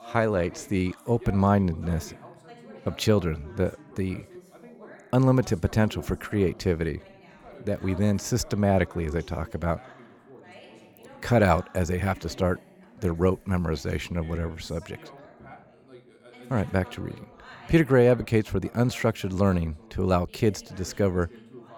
highlights the open-mindedness of children. The the. Unlimited potential for creativity that we then systematically, as I talk about, cut out as they have to start their rote memorization of whatever subjects. All right, back to reading. Peter Gray advocates for the unstructured learning to allow kids to discover